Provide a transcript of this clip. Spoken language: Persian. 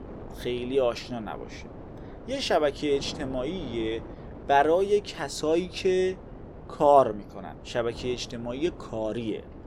خیلی آشنا نباشه یه شبکه اجتماعی برای کسایی که کار میکنن شبکه اجتماعی کاریه